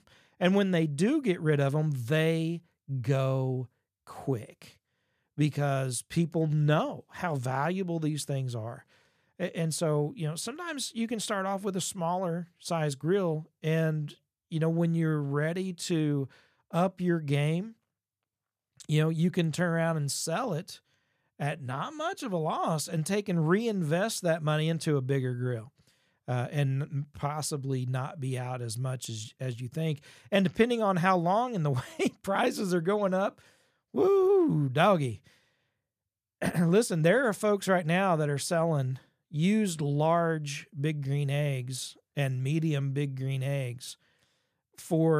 and when they do get rid of them they go quick because people know how valuable these things are. And so you know sometimes you can start off with a smaller size grill, and you know, when you're ready to up your game, you know, you can turn around and sell it at not much of a loss and take and reinvest that money into a bigger grill uh, and possibly not be out as much as, as you think. And depending on how long and the way prices are going up, Woo, doggie. listen, there are folks right now that are selling used large big green eggs and medium big green eggs